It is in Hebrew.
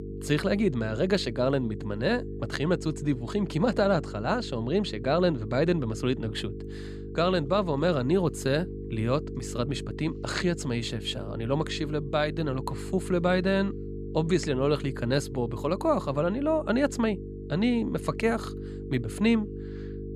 צריך להגיד מהרגע שגרלן מתמנה מתחילים לצוץ דיווחים כמעט על ההתחלה שאומרים שגרלן וביידן במסלול התנגשות. גרלן בא ואומר אני רוצה להיות משרד משפטים הכי עצמאי שאפשר אני לא מקשיב לביידן אני לא כפוף לביידן אובייסלי אני לא הולך להיכנס בו בכל הכוח אבל אני לא אני עצמאי אני מפקח מבפנים